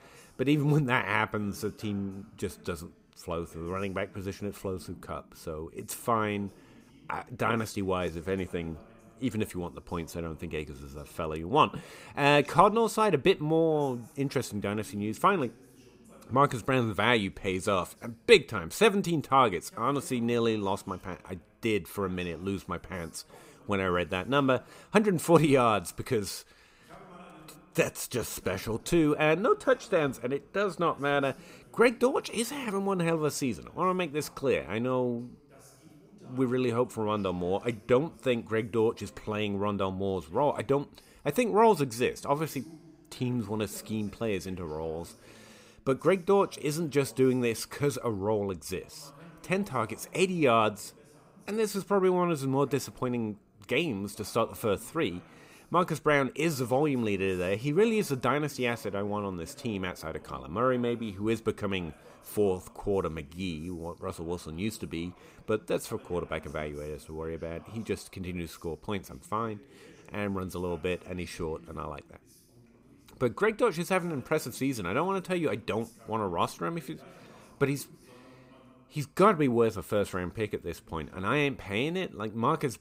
but even when that happens, the team just doesn't flow through the running back position, it flows through Cup. So it's fine, uh, dynasty wise, if anything even if you want the points i don't think egus is a fella you want. Uh, cardinal side a bit more interesting dynasty news. Finally Marcus Brown's value pays off a big time. 17 targets. Honestly nearly lost my pants i did for a minute lose my pants when i read that number. 140 yards because that's just special too and uh, no touchdowns and it does not matter. Greg Dortch is having one hell of a season. I want to make this clear. I know we really hope for Rondell Moore. I don't think Greg Dortch is playing Rondell Moore's role. I don't. I think roles exist. Obviously, teams want to scheme players into roles, but Greg Dortch isn't just doing this because a role exists. Ten targets, eighty yards, and this is probably one of the more disappointing games to start the first three. Marcus Brown is the volume leader there. He really is a dynasty asset I want on this team, outside of Kyler Murray, maybe, who is becoming fourth quarter McGee, what Russell Wilson used to be, but that's for quarterback evaluators to worry about. He just continues to score points, I'm fine, and runs a little bit, and he's short, and I like that. But Greg Dodge is having an impressive season. I don't want to tell you I don't want to roster him if he's, but he's he's gotta be worth a first round pick at this point, and I ain't paying it. Like Marcus